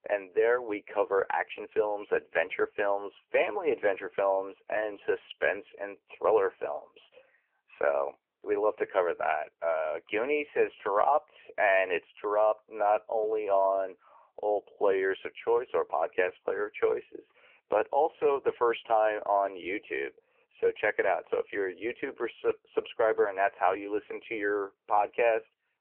And there we cover action films, adventure films, family adventure films, and suspense and thriller films. So we love to cover that. Uh, Goonies has dropped and it's dropped not only on all players of choice or podcast player of choices, but also the first time on YouTube so check it out so if you're a youtube su- subscriber and that's how you listen to your podcast